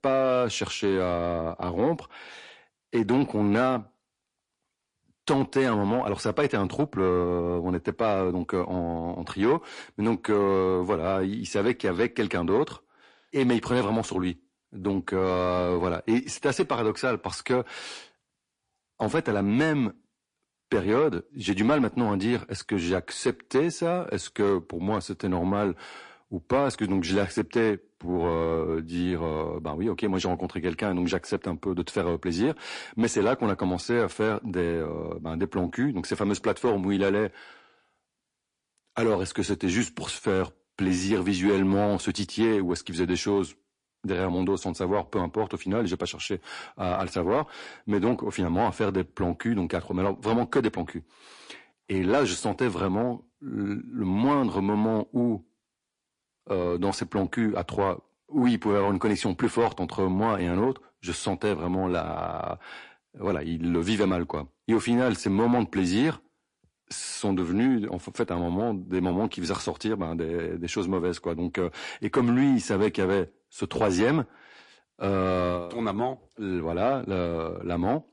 pas cherché à, à rompre. Et donc, on a tenté un moment. Alors, ça n'a pas été un trouble. On n'était pas donc, en, en trio. mais Donc, euh, voilà, il, il savait qu'il y avait quelqu'un d'autre. Et, mais il prenait vraiment sur lui. Donc, euh, voilà. Et c'est assez paradoxal parce que. En fait, à la même période, j'ai du mal maintenant à dire est-ce que j'ai accepté ça Est-ce que pour moi c'était normal ou pas Est-ce que donc je l'ai accepté pour euh, dire euh, ben oui, ok, moi j'ai rencontré quelqu'un et donc j'accepte un peu de te faire euh, plaisir. Mais c'est là qu'on a commencé à faire des, euh, ben, des plans cul. Donc ces fameuses plateformes où il allait alors est-ce que c'était juste pour se faire plaisir visuellement, se titiller, ou est-ce qu'il faisait des choses Derrière mon dos, sans le savoir, peu importe, au final, je n'ai pas cherché à, à le savoir. Mais donc, au final, à faire des plans Q, donc à trois, mais alors vraiment que des plans Q. Et là, je sentais vraiment le, le moindre moment où, euh, dans ces plans Q à trois, où il pouvait avoir une connexion plus forte entre moi et un autre, je sentais vraiment la. Voilà, il le vivait mal, quoi. Et au final, ces moments de plaisir sont devenus, en fait, à un moment, des moments qui faisaient ressortir ben, des, des choses mauvaises, quoi. Donc euh, Et comme lui, il savait qu'il y avait ce troisième. Euh, Ton amant. Euh, voilà, le, l'amant.